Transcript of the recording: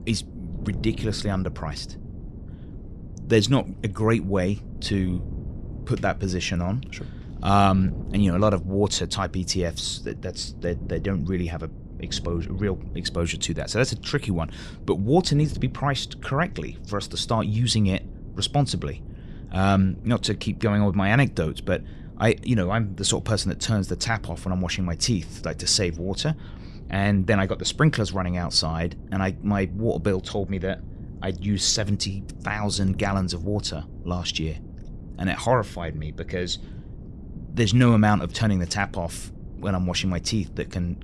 uh, is ridiculously underpriced. There's not a great way to put that position on. Sure. Um, and you know a lot of water type ETFs. That, that's they, they don't really have a exposure, real exposure to that. So that's a tricky one. But water needs to be priced correctly for us to start using it responsibly. Um, not to keep going on with my anecdotes, but I, you know, I'm the sort of person that turns the tap off when I'm washing my teeth, like to save water. And then I got the sprinklers running outside, and I my water bill told me that I'd used seventy thousand gallons of water last year, and it horrified me because. There's no amount of turning the tap off when I'm washing my teeth that can